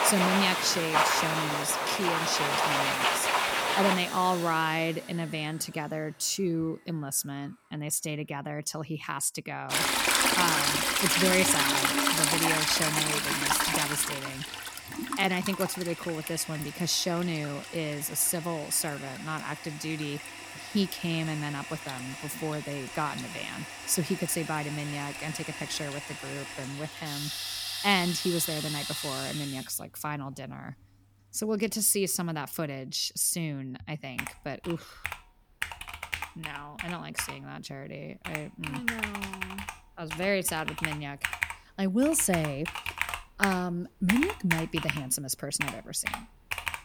So Minyak shaved Shonu's, Kian shaved Minyak's, and then they all ride in a van together to enlistment, and they stay together till he has to go. Um, it's very sad. The video of Shonu leaving was devastating, and I think what's really cool with this one because Shonu is a civil servant, not active duty. He came and met up with them before they got in the van, so he could say bye to Minyak and take a picture with the group and with him. And he was there the night before Minyak's like final dinner, so we'll get to see some of that footage soon, I think. But oof. no, I don't like seeing that charity. I, mm. I know. I was very sad with Minyak. I will say, um, Minyak might be the handsomest person I've ever seen